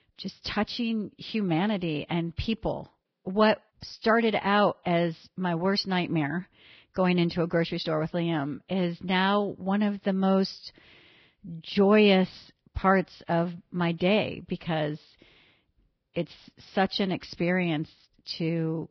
just touching humanity and people. What started out as my worst nightmare going into a grocery store with Liam is now one of the most joyous parts of my day because it's such an experience to